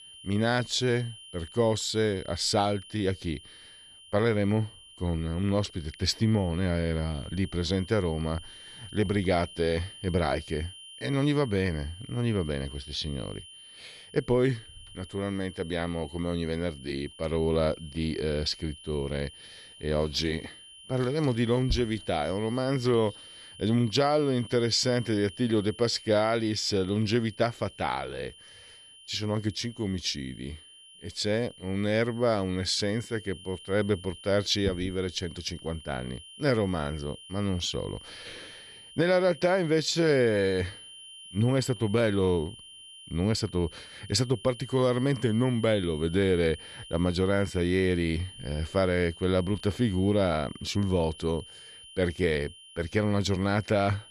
minacce, percosse, assalti, a chi? Parleremo con un ospite testimone, era lì presente a Roma, le brigate ebraiche, e non gli va bene, non gli va bene a questi signori. E poi naturalmente abbiamo come ogni venerdì parola di uh, scrittore e oggi parleremo di longevità è un romanzo è un giallo interessante di attilio de pascalis longevità fatale ci sono anche cinque omicidi e c'è un'erba un'essenza che potrebbe portarci a vivere 150 anni nel romanzo ma non solo nella realtà invece non è stato bello non è, stato, è stato particolarmente non bello vedere la maggioranza ieri eh, fare quella brutta figura sul voto perché, perché era una giornata con